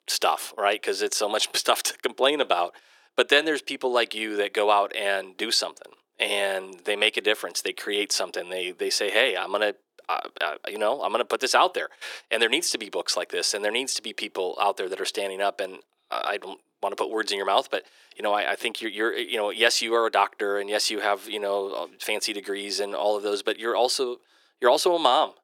stuff, right? Because it's so much stuff to complain about. But then there's people like you that go out and do something, and they make a difference. They create something. They they say, "Hey, I'm gonna, uh, uh, you know, I'm gonna put this out there." And there needs to be books like this, and there needs to be people out there that are standing up. And I don't want to put words in your mouth, but you know, I, I think you're you're you know, yes, you are a doctor, and yes, you have you know, fancy degrees and all of those. But you're also you're also a mom,